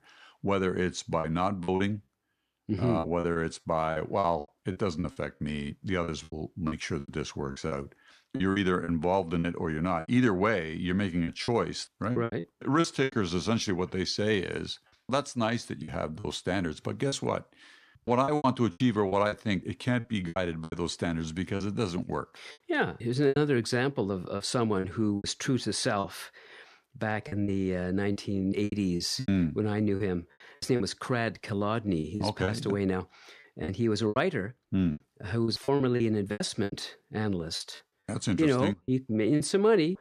whether it's by not voting mm-hmm. uh, whether it's by well it doesn't affect me. The others will make sure that this works out. You're either involved in it or you're not. Either way, you're making a choice, right? Right. Risk takers, essentially, what they say is, "That's nice that you have those standards." But guess what? What I want to achieve or what I think, it can't be guided by those standards because it doesn't work. Yeah, here's another example of of someone who was true to self back in the uh, 1980s mm. when I knew him. His name was Crad Kalodny. He's okay. passed away now. And he was a writer mm. who was formerly an investment analyst. That's interesting. You know, he made some money.